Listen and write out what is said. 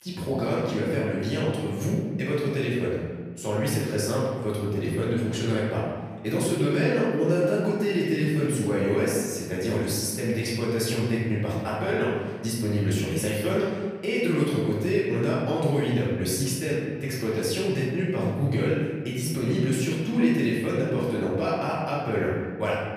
programme qui va faire le lien entre vous et votre téléphone. Sans lui, c'est très simple, votre téléphone ne fonctionnerait pas. Et dans ce domaine, on a d'un côté les téléphones sous iOS, c'est-à-dire le système d'exploitation détenu par Apple, disponible sur les iPhones, et de l'autre côté, on a Android, le système d'exploitation détenu par Google, et disponible sur tous les téléphones n'appartenant pas à Apple. Voilà,